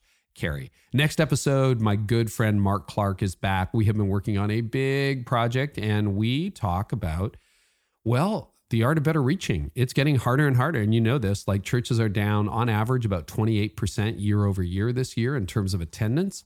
carry. Next episode, my good friend Mark Clark is back. We have been working on a big project and we talk about, well, the art of better reaching. It's getting harder and harder. And you know, this like churches are down on average about 28% year over year this year in terms of attendance.